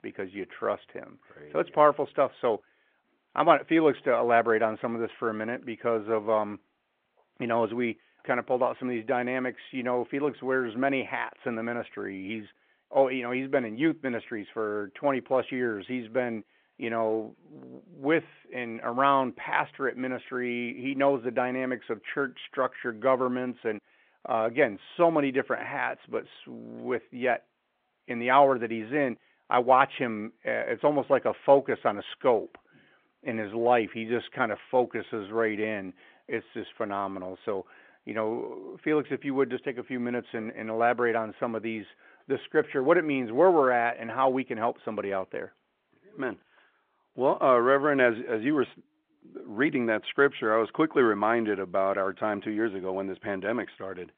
because you trust him great. so it's yeah. powerful stuff so i want felix to elaborate on some of this for a minute because of, um, you know, as we kind of pulled out some of these dynamics, you know, felix wears many hats in the ministry. he's, oh, you know, he's been in youth ministries for 20 plus years. he's been, you know, with and around pastorate ministry. he knows the dynamics of church structure, governments, and, uh, again, so many different hats, but with yet in the hour that he's in, i watch him, it's almost like a focus on a scope. In his life he just kind of focuses right in it's just phenomenal so you know felix if you would just take a few minutes and, and elaborate on some of these the scripture what it means where we're at and how we can help somebody out there amen well uh reverend as as you were reading that scripture i was quickly reminded about our time two years ago when this pandemic started